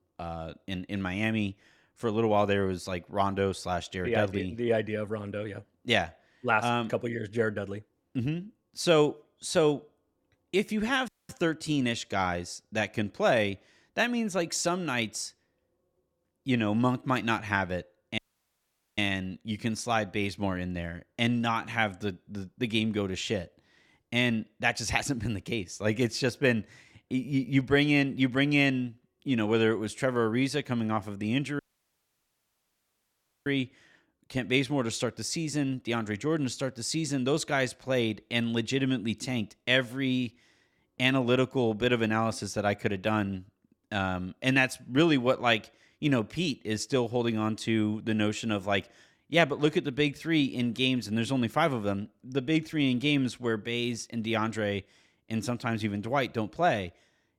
in in Miami for a little while. There was like Rondo slash Jared the, Dudley. The, the idea of Rondo, yeah, yeah. Last um, couple years, Jared Dudley. Mm-hmm. So so, if you have thirteen ish guys that can play, that means like some nights, you know, Monk might not have it, and you can slide Baysmore in there and not have the the, the game go to shit. And that just hasn't been the case. Like, it's just been, you, you bring in, you bring in, you know, whether it was Trevor Ariza coming off of the injury, Kent Bazemore to start the season, DeAndre Jordan to start the season. Those guys played and legitimately tanked every analytical bit of analysis that I could have done. Um, and that's really what, like, you know, Pete is still holding on to the notion of, like, yeah, but look at the big three in games, and there's only five of them. The big three in games where Bays and DeAndre. And sometimes even Dwight don't play,